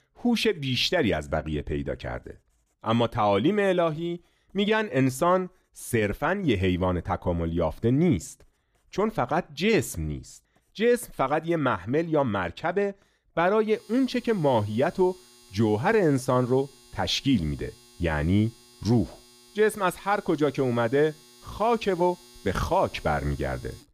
هوش بیشتری از بقیه پیدا کرده اما تعالیم الهی میگن انسان صرفا یه حیوان تکامل یافته نیست چون فقط جسم نیست جسم فقط یه محمل یا مرکبه برای اونچه که ماهیت و جوهر انسان رو تشکیل میده یعنی روح جسم از هر کجا که اومده خاک و به خاک برمیگرده